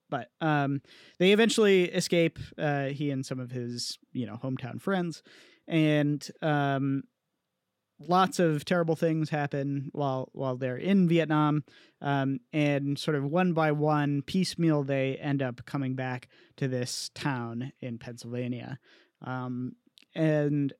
But um, they eventually escape. Uh, he and some of his you know hometown friends. And um, lots of terrible things happen while while they're in Vietnam, um, and sort of one by one, piecemeal, they end up coming back to this town in Pennsylvania. Um, and